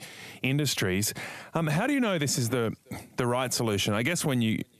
industries um, how do you know this is the the right solution I guess when you